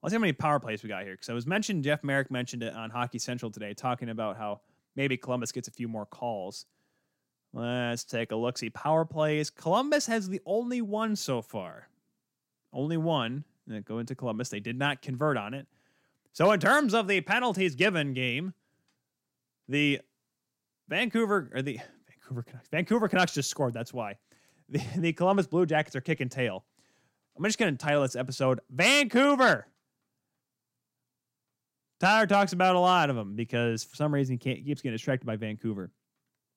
see how many power plays we got here. Because I was mentioned, Jeff Merrick mentioned it on Hockey Central today, talking about how maybe Columbus gets a few more calls. Let's take a look. See power plays. Columbus has the only one so far. Only one. And go into Columbus. They did not convert on it. So in terms of the penalties given game, the Vancouver or the Vancouver Canucks. Vancouver Canucks just scored. That's why. The Columbus Blue Jackets are kicking tail. I'm just gonna title this episode Vancouver. Tyler talks about a lot of them because for some reason he can't, keeps getting distracted by Vancouver.